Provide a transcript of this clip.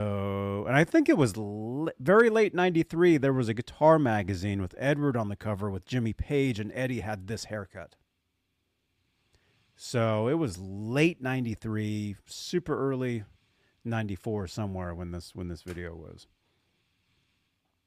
and I think it was li- very late 93, there was a guitar magazine with Edward on the cover with Jimmy Page and Eddie had this haircut. So it was late 93, super early 94, somewhere when this, when this video was.